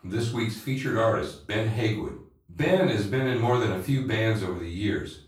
this week's featured artist, Ben Hagwood. Ben has been in more than a few bands over the years,